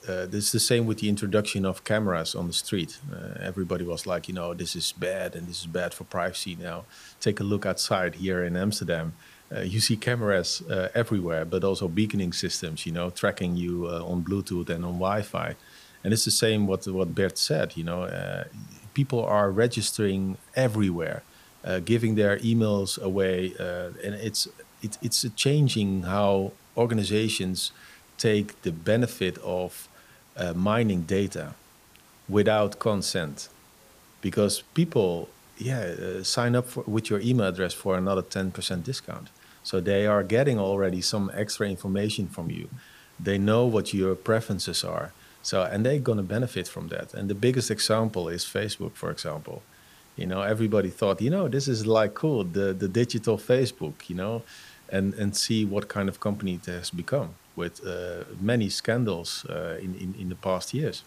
uh, it's the same with the introduction of cameras on the street uh, everybody was like you know this is bad and this is bad for privacy now take a look outside here in amsterdam uh, you see cameras uh, everywhere, but also beaconing systems, you know, tracking you uh, on Bluetooth and on Wi Fi. And it's the same what, what Bert said, you know, uh, people are registering everywhere, uh, giving their emails away. Uh, and it's, it, it's a changing how organizations take the benefit of uh, mining data without consent because people yeah uh, sign up for, with your email address for another 10% discount so they are getting already some extra information from you they know what your preferences are so and they're going to benefit from that and the biggest example is facebook for example you know everybody thought you know this is like cool the, the digital facebook you know and and see what kind of company it has become with uh, many scandals uh, in, in in the past years